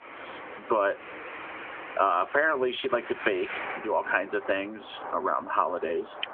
But uh, apparently, she would like to bake, and do all kinds of things around the holidays.